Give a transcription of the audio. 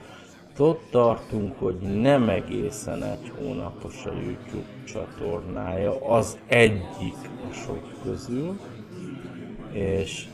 Tehát ott tartunk, hogy nem egészen egy hónapos a YouTube csatornája, az egyik a sok közül, és